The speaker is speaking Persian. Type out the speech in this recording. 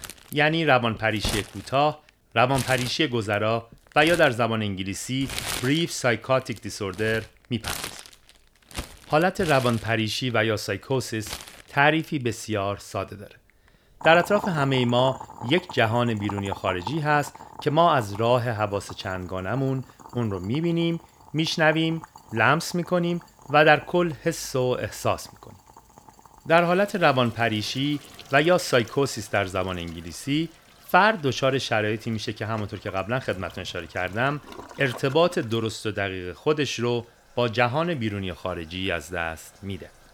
یعنی روانپریشی کوتاه روانپریشی گذرا و یا در زبان انگلیسی brief psychotic disorder پردازیم حالت روانپریشی و یا سایکوسیس تعریفی بسیار ساده داره در اطراف همه ای ما یک جهان بیرونی خارجی هست که ما از راه حواس چندگانمون اون رو میبینیم میشنویم لمس میکنیم و در کل حس و احساس میکنیم در حالت روانپریشی و یا سایکوسیس در زبان انگلیسی فرد دچار شرایطی میشه که همونطور که قبلا خدمتتون اشاره کردم ارتباط درست و دقیق خودش رو با جهان بیرونی خارجی از دست میده